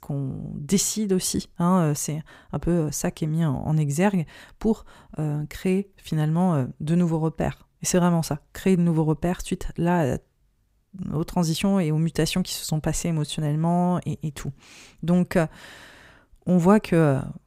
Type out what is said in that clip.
qu'on décide aussi. Hein, c'est un peu ça qui est mis en exergue pour euh, créer finalement de nouveaux repères. Et c'est vraiment ça, créer de nouveaux repères suite là, aux transitions et aux mutations qui se sont passées émotionnellement et, et tout. Donc on voit que